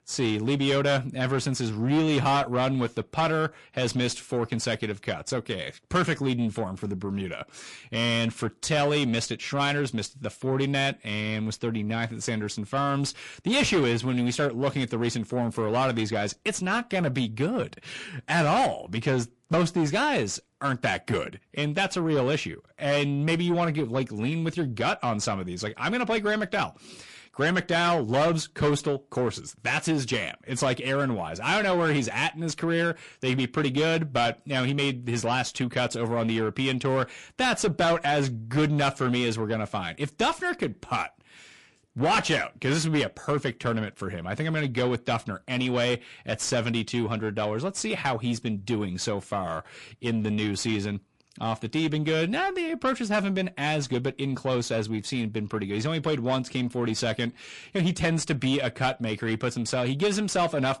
See, Libiota, ever since his really hot run with the putter, has missed four consecutive cuts. Okay, perfect leading form for the Bermuda. And Fratelli missed at Shriners, missed at the 40 net and was 39th at the Sanderson Farms. The issue is when we start looking at the recent form for a lot of these guys, it's not gonna be good at all because most of these guys aren't that good. And that's a real issue. And maybe you want to like lean with your gut on some of these. Like, I'm gonna play Graham McDowell. Graham McDowell loves coastal courses. That's his jam. It's like Aaron Wise. I don't know where he's at in his career. They'd be pretty good, but you now he made his last two cuts over on the European tour. That's about as good enough for me as we're going to find. If Duffner could putt, watch out because this would be a perfect tournament for him. I think I'm going to go with Duffner anyway at $7,200. Let's see how he's been doing so far in the new season. Off the tee, been good, now nah, the approaches haven't been as good, but in close as we've seen, been pretty good. He's only played once, came forty second. You know, he tends to be a cut maker. He puts himself, he gives himself